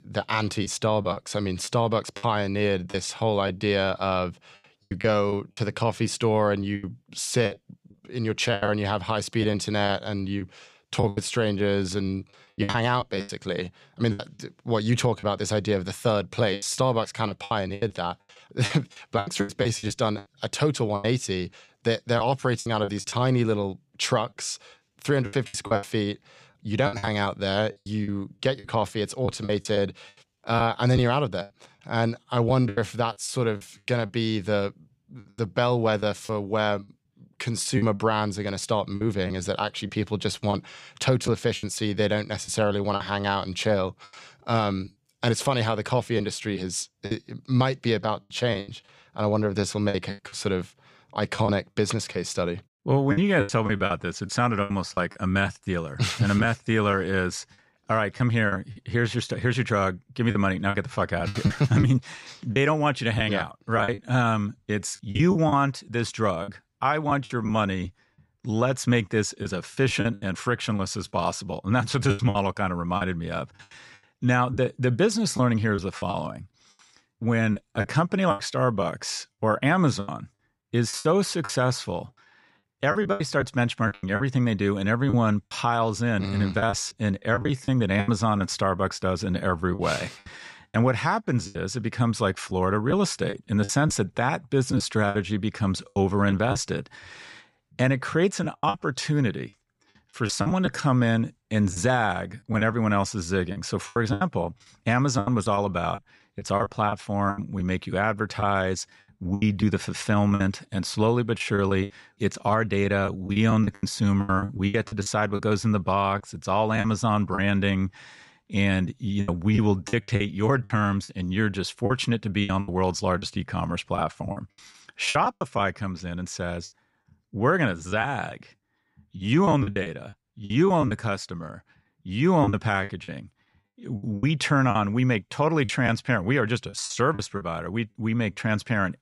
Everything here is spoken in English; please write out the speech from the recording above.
the anti Starbucks I mean Starbucks pioneered this whole idea of you go to the coffee store and you sit in your chair and you have high speed internet and you talk with strangers and you hang out basically i mean that what you talk about this idea of the third place Starbucks kind of pioneered that blank Street's basically just done a total one eighty they they're operating out of these tiny little trucks. 350 square feet, you don't hang out there, you get your coffee, it's automated, uh, and then you're out of there. And I wonder if that's sort of going to be the, the bellwether for where consumer brands are going to start moving is that actually people just want total efficiency. They don't necessarily want to hang out and chill. Um, and it's funny how the coffee industry has, it, it might be about to change. And I wonder if this will make a sort of iconic business case study. Well, when you guys told me about this, it sounded almost like a meth dealer. And a meth dealer is, all right, come here. Here's your, st- here's your drug. Give me the money. Now get the fuck out of here. I mean, they don't want you to hang yeah. out, right? Um, it's you want this drug. I want your money. Let's make this as efficient and frictionless as possible. And that's what this model kind of reminded me of. Now, the, the business learning here is the following when a company like Starbucks or Amazon is so successful, everybody starts benchmarking everything they do and everyone piles in mm-hmm. and invests in everything that amazon and starbucks does in every way and what happens is it becomes like florida real estate in the sense that that business strategy becomes over-invested and it creates an opportunity for someone to come in and zag when everyone else is zigging. So for example, Amazon was all about it's our platform, we make you advertise, we do the fulfillment and slowly but surely it's our data, we own the consumer, we get to decide what goes in the box, it's all Amazon branding and you know, we will dictate your terms and you're just fortunate to be on the world's largest e-commerce platform. Shopify comes in and says, we're going to zag. You own the data. You own the customer. You own the packaging. We turn on. We make totally transparent. We are just a service provider. We, we make transparent